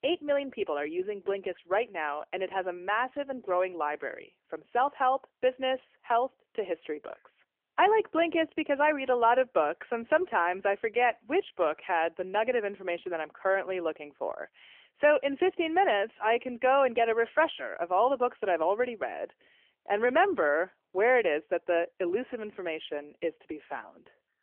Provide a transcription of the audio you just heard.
Eight million people are using Blinkist right now, and it has a massive and growing library from self help, business, health, to history books i like blinkist because i read a lot of books and sometimes i forget which book had the nugget of information that i'm currently looking for so in 15 minutes i can go and get a refresher of all the books that i've already read and remember where it is that the elusive information is to be found